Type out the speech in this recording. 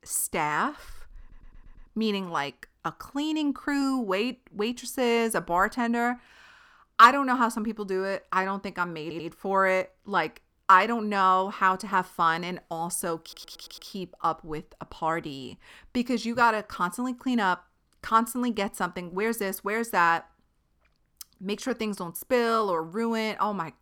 staff, meaning like a cleaning crew, wait waitresses, a bartender. I don't know how some people do it. I don't think I'm made for it. Like I don't know how to have fun and also keep up with a party because you got to constantly clean up, constantly get something. Where's this? Where's that? Make sure things don't spill or ruin. Oh my